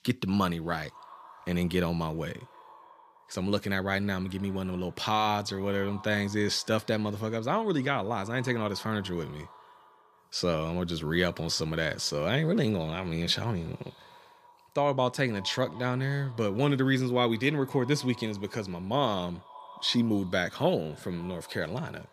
get the money right, and then get on my way. Cause I'm looking at right now, I'm gonna give me one of them little pods or whatever them things is, stuff that motherfucker up. I don't really got a lot. I ain't taking all this furniture with me. So I'm gonna just re-up on some of that. So I ain't really gonna, I mean. I don't even, Thought about taking a truck down there. But one of the reasons why we didn't record this weekend is because my mom, she moved back home from North Carolina.